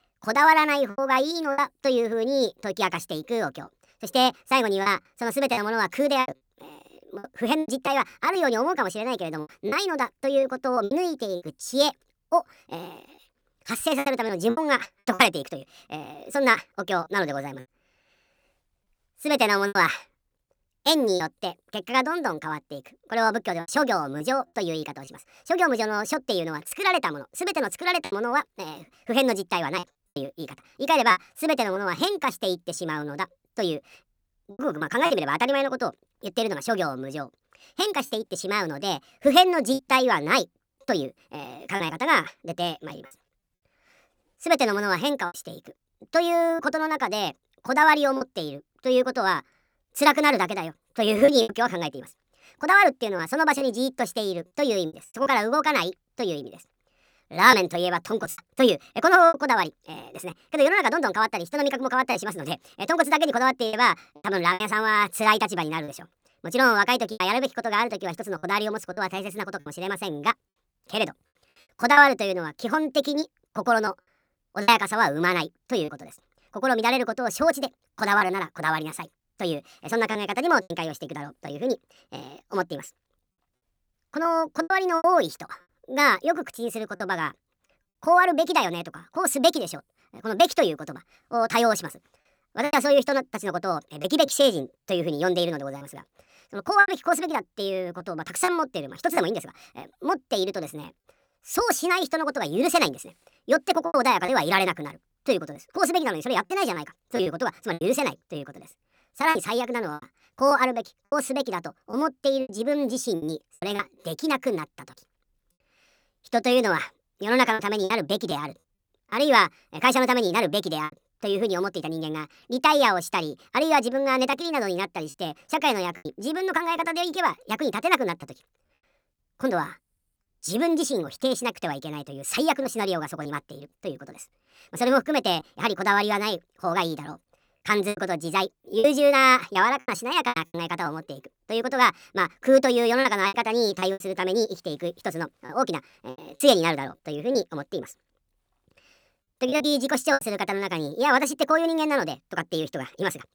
こだわらない方がいいのだというふうに解き明かしていくお経そして最後にはそのすべてのものは空である、えー、普遍の実態はあるように思うかもしれないけれどもないのだということを見抜いていく知恵を、えー、発生させるための呪文が説かれていくという、えー、そんなお経なのでございますすべてのものは縁によって結果がどんどん変わっていくこれを仏教では諸行無常という言い方をします諸行無常の諸ていうのは作られたものすべての作られたものは普遍、えー、の実態はないという言い方言い換えればすべてのものは変化していってしまうのだというごくごくまあ考えてみれば当たり前のことを言っているのが諸行無常変化していってしまうので普遍の実態はないという、えー、考え方が出てまいりますすべてのものは変化をしていくということの中でこだわりを持っているということは辛くなるだけだよというふうに仏教は考えています。こだわるっていうのはその場所にじっとしているという意味です。そこから動かないという意味です。ラーメンといえば豚骨だというこのこだわりですね。けど世の中どんどん変わったり人の味覚も変わったりしますので豚骨だけにこだわっていれば多分ラーメン屋さんは辛い立場になるでしょう。もちろん若い時ややるべきことがある時は一つのこだわりを持つことは大切なことかもしれませんがけれどこだわるというのは基本的に心の穏やかさは生まないということです。心乱れることを承知でこだわるならこだわりなさいというそんな考え方にも展開をしていくだろうというふうに、えー、思っています。このこののだわりの多い人がよく口にする言葉がこうあるべきだよねとかこうすべきでしょうこのべきという言葉を対応します私はそういう人のたちのことをべきべき成人というふうに呼んでいるのでございますがそのこうあるべきこうすべきだっていうことをたくさん持っているまあ一つでもいいんですが持っているとですねそうしない人のことが許せないんですねよって心穏やかではいられなくなるということですこうすべきなのにそれやってないじゃないかということがつまり許せないといととうことですさらに最悪なのはこうあるべきこうすべきだと思っている自分自身にそれができなくなった時人というのは世の中のためになるべきであるあるいは会社のためになるべきである。というふうに思っていた人間がリタイアをしたりあるいは自分が寝たきりなどになったりして社会の役に自分の考え方でいけば役に立てなくなったとき今度は自分自身を否定しなくてはいけないという最悪のシナリオがそこに待っているということですそれも含めてやはりこだわりはない方がいいだろう感ずること自在優柔な柔らかなしなやかな考え方を持っていくということがまあ空という世の中のあり方に対応するために生きていく一つの大きな、えー、杖になるだろうというふうに思っています時々自己主張をする方の中にいや私ってこういう人間なのでとかっていう人がいますが